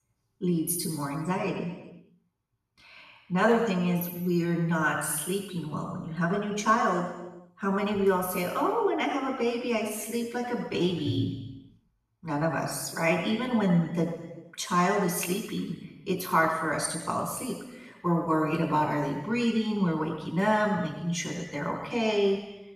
leads to more anxiety another thing is we're not sleeping well when you have a new child how many of you all say oh when i have a baby i sleep like a baby none of us right even when the child is sleeping, it's hard for us to fall asleep. We're worried about are they breathing, we're waking up, making sure that they're okay.